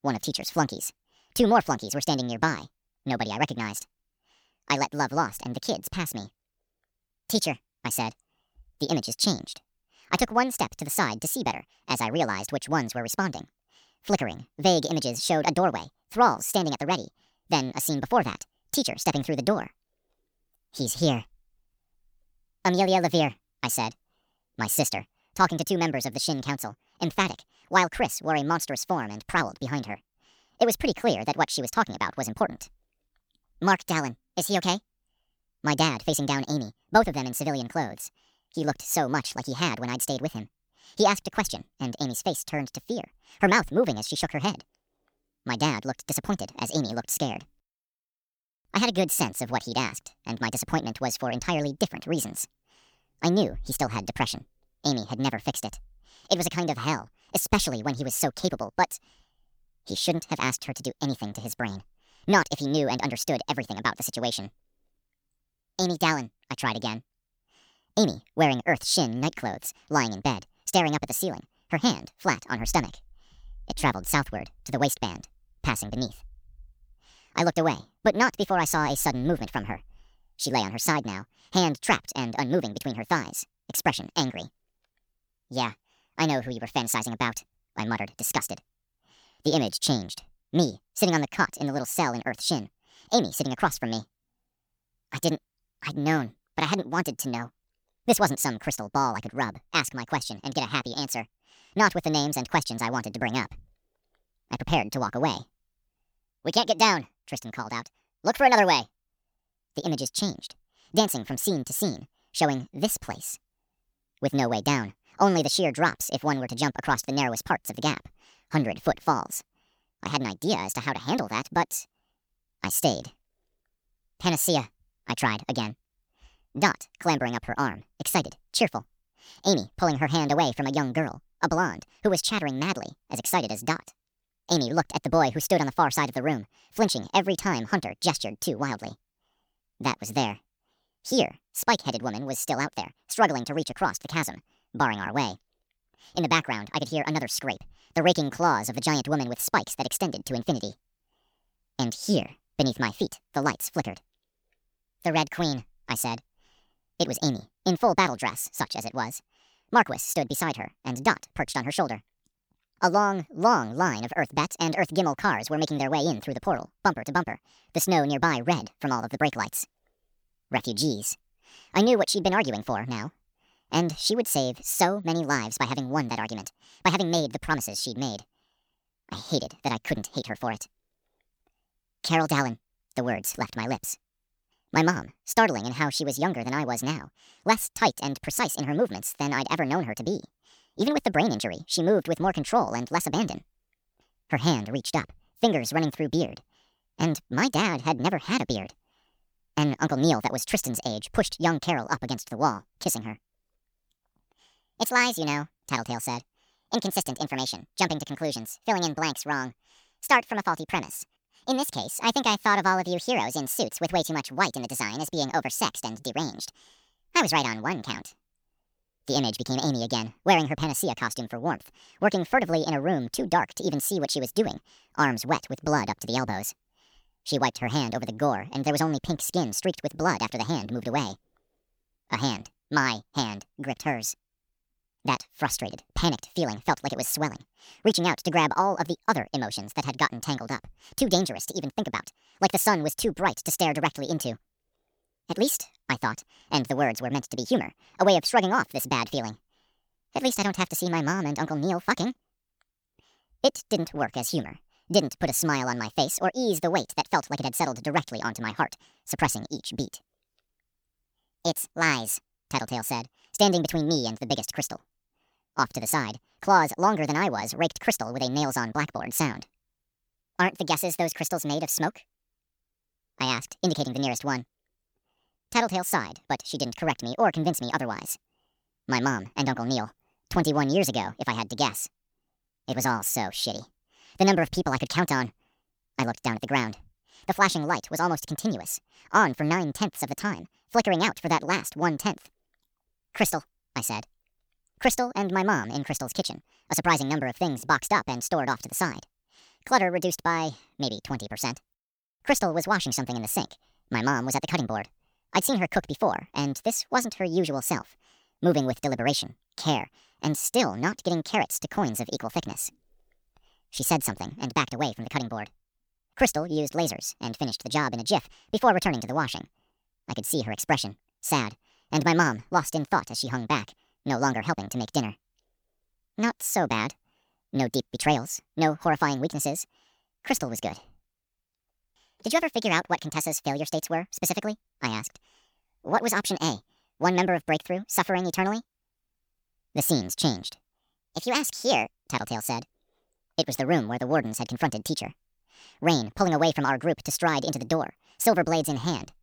one of teacher's flunkies. two more flunkies were standing nearby. nobody i recognized. i let love lost and the kids pass me. "teacher," i said. "the images changed. i took one step to the side to see better, as i realized which ones were responding. flickering, vague images showed a doorway, thralls standing at the ready. then a scene before that. Teacher stepping through the door. He's here. Amelia Levere, I said. My sister, talking to two members of the Shin Council, emphatic, while Chris wore a monstrous form and prowled behind her. It was pretty clear that what she was talking about was important. Mark Dallin, is he okay? My dad, facing down Amy. Both of them in civilian clothes. He looked so much like he had when I'd stayed with him. He asked a question, and Amy's face turned to fear, her mouth moving as she shook her head. My dad looked disappointed as Amy looked scared. I had a good sense of what he'd asked, and my disappointment was for entirely different reasons. I knew he still had depression. Amy had never fixed it. It was a kind of hell, especially when he was so capable, but. He shouldn't have asked her to do anything to his brain, not if he knew and understood everything about the situation. Amy Dallin, I tried again. Amy, wearing earth shin nightclothes, lying in bed, staring up at the ceiling, her hand flat on her stomach. It traveled southward to the waistband. Passing beneath. I looked away, but not before I saw a sudden movement from her. She lay on her side now, hand trapped and unmoving between her thighs, expression angry. Yeah, I know who you were fantasizing about, I muttered, disgusted. The image changed me, sitting on the cot in the little cell in Earth Shin, Amy sitting across from me. I didn't. I'd known, but I hadn't wanted to know. This wasn't some crystal ball I could rub, ask my question, and get a happy answer. Not with the names and questions I wanted to bring up. I prepared to walk away. We can't get down, Tristan called out. Look for another way. The images changed, dancing from scene to scene, showing this place. With no way down, only the sheer drops if one were to jump across the narrowest parts of the gap. Hundred foot falls. I had an idea as to how to handle that, but. I stayed. Panacea, I tried again. Dot, clambering up her arm, excited, cheerful. Amy, pulling her hand away from a young girl, a blonde, who was chattering madly. As excited as Dot. Amy looked at the boy who stood on the far side of the room, flinching every time Hunter gestured too wildly. That was there. Here, Spike-headed Woman was still out there, struggling to reach across the chasm, barring our way. In the background, I could hear another scrape, the raking claws of the giant woman with spikes that extended to infinity and here beneath my feet the lights flickered. "the red queen," i said. it was amy, in full battle dress, such as it was. marquis stood beside her, and dot perched on her shoulder. a long, long line of earth bet and earth gimmel cars were making their way in through the portal, bumper to bumper, the snow nearby red from all of the brake lights. Refugees. I knew what she'd been arguing for now. And she would save so many lives by having won that argument, by having made the promises she'd made. I hated that I couldn't hate her for it. Carol Dallin, the words left my lips. My mom, startling in how she was younger than I was now. Less tight and precise in her movements than I'd ever known her to be. Even with the brain injury, she moved with more control and less abandon. Her hand reached up, fingers running through beard. And my dad had never had a beard. An Uncle Neil that was Tristan's age pushed young Carol up against the wall, kissing her. It's lies, you know, Tattletail said. Inconsistent information, jumping to conclusions, filling in blanks wrong. Start from a faulty premise. In this case, I think I thought of all of you heroes in suits with way too much white in the design as being oversexed and deranged. I was right on one count. The image became Amy again, wearing her panacea costume for warmth, working furtively in a room too dark to even see what she was doing. Arms wet with blood up to the elbows. She wiped her hand over the gore, and there was only pink skin streaked with blood after the hand moved away. A hand, my hand, gripped hers. That frustrated, panicked feeling felt like it was swelling, reaching out to grab all of the other emotions that had gotten tangled up, too dangerous to even think about. Like the sun was too bright to stare directly into. At least, I thought, and the words were meant to be humor, a way of shrugging off this bad feeling. At least I don't have to see my mom and Uncle Neil fucking. It didn't work as humor, didn't put a smile on my face or ease the weight that felt like it had settled directly onto my heart, suppressing each beat. It's lies, Tattletale said, standing between me and the biggest crystal. Off to the side, Claws longer than I was raked crystal with a nails on blackboard sound. Aren't the guesses those crystals made of smoke? I asked, indicating the nearest one. Tattletale sighed, but she didn't correct me or convince me otherwise. My mom and Uncle Neil. Twenty one years ago, if I had to guess. It was all so shitty. The number of people I could count on. I looked down at the ground. The flashing light was almost continuous, on for nine tenths of the time, flickering out for that last one tenth. Crystal, I said. Crystal and my mom in Crystal's kitchen, a surprising number of things boxed up and stored off to the side. Clutter reduced by maybe 20%. Crystal was washing something in the sink. My mom was at the cutting board. I'd seen her cook before, and this wasn't her usual self moving with deliberation, care, and still not getting carrots to coins of equal thickness. She said something and backed away from the cutting board. Crystal used lasers and finished the job in a jiff. Before returning to the washing, I could see her expression, sad, and my mom, lost in thought as she hung back, no longer helping to make dinner. Not so bad. No deep betrayals, no horrifying weaknesses. Crystal was good. Did you ever figure out what Contessa's failure states were, specifically? I asked. What was option A? One member of Breakthrough, suffering eternally? The scenes changed. If you ask here, Tattletail said. It was the room where the Wardens had confronted Teacher. Rain, pulling away from our group to stride into the door, silver blades in hand,